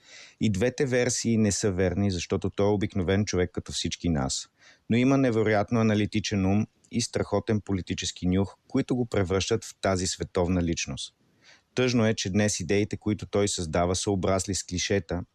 И двете версии не са верни, защото той е обикновен човек като всички нас. Но има невероятно аналитичен ум и страхотен политически нюх, които го превръщат в тази световна личност. Тъжно е, че днес идеите, които той създава, са образли с клишета,